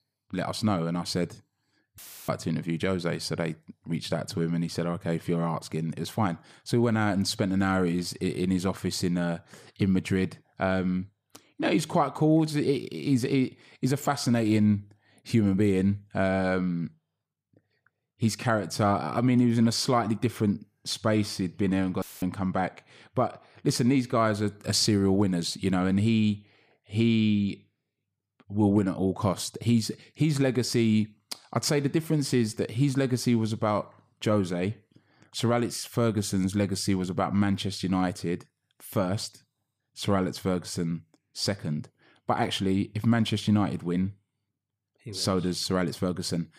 let us know and i said you like to interview jose so they reached out to him and he said okay if you're asking it's fine so we went out and spent an hour in his, in his office in uh in madrid um you know he's quite cool he's, he's, he's a fascinating human being um his character i mean he was in a slightly different space he'd been there and gone there and come back but listen these guys are, are serial winners you know and he he will win at all costs He's, his legacy i'd say the difference is that his legacy was about jose sir alex ferguson's legacy was about manchester united first sir alex ferguson second but actually if manchester united win so does Sir Alex Ferguson,